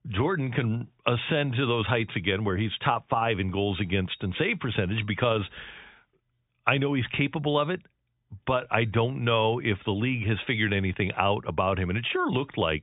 jordan can ascend to those heights again where he's top five in goals against and save percentage because i know he's capable of it but i don't know if the league has figured anything out about him and it sure looked